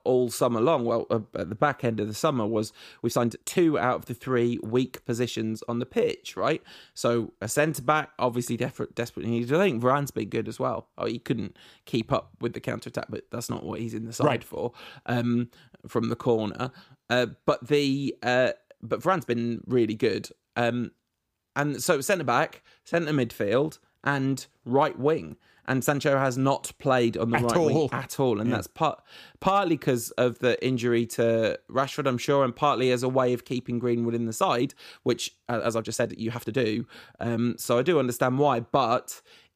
all summer long. Well, uh, at the back end of the summer was we've signed two out of the three weak positions on the pitch, right? So a centre back, obviously def- desperately needed. I think Varane's been good as well. Oh, he couldn't keep up with the counter attack, but that's not what he's in the side right. for um, from the corner. Uh, but the uh, but Varane's been really good. Um, and so, centre back, centre midfield, and right wing. And Sancho has not played on the at right all. wing at all, and yeah. that's par- partly because of the injury to Rashford, I'm sure, and partly as a way of keeping Greenwood in the side, which, uh, as I've just said, you have to do. Um, so I do understand why, but